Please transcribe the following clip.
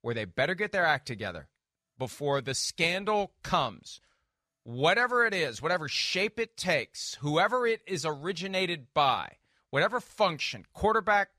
where they better get their act together before the scandal comes. Whatever it is, whatever shape it takes, whoever it is originated by, whatever function quarterback,